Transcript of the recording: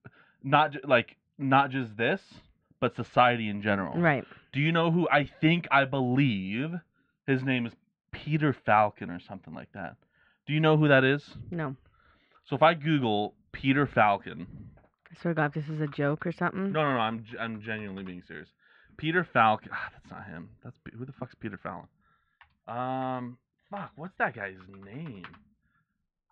not j- like. Not just this, but society in general. Right. Do you know who? I think I believe his name is Peter Falcon or something like that. Do you know who that is? No. So if I Google Peter Falcon, I swear to God, this is a joke or something. No, no, no. I'm I'm genuinely being serious. Peter Falcon. Ah, that's not him. That's who the fuck's Peter Falcon? Um. Fuck. What's that guy's name?